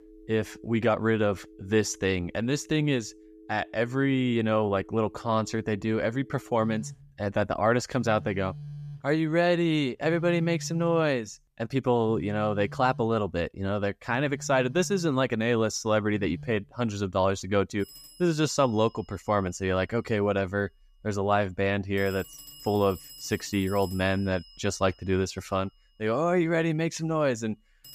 if we got rid of this thing. And this thing is at every you know like little concert they do, every performance and that the artist comes out, they go are you ready? Everybody make some noise. And people, you know, they clap a little bit. You know, they're kind of excited. This isn't like an A-list celebrity that you paid hundreds of dollars to go to. This is just some local performance. So you're like, okay, whatever. There's a live band here that's full of 60 year old men that just like to do this for fun. They go, oh, are you ready? Make some noise. And,